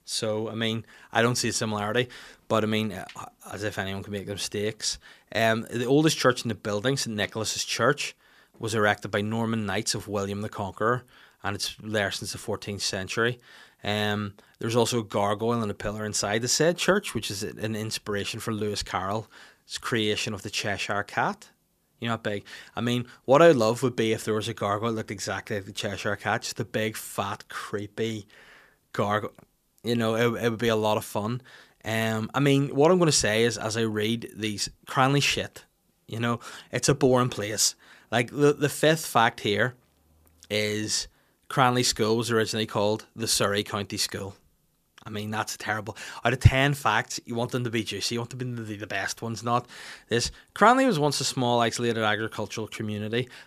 So I mean I don't see a similarity, but I mean as if anyone can make mistakes. Um, the oldest church in the building, Saint Nicholas's Church, was erected by Norman knights of William the Conqueror, and it's there since the 14th century. Um, There's also a gargoyle and a pillar inside the said church, which is an inspiration for Lewis Carroll's creation of the Cheshire Cat you know not big. I mean, what I love would be if there was a gargoyle that looked exactly like the Cheshire Catch, the big, fat, creepy gargoyle. You know, it, it would be a lot of fun. Um, I mean, what I'm going to say is as I read these, Cranley shit, you know, it's a boring place. Like, the, the fifth fact here is Cranley School was originally called the Surrey County School. I mean, that's terrible. Out of 10 facts, you want them to be juicy. You want them to be the, the best ones, not this. Cranley was once a small, isolated agricultural community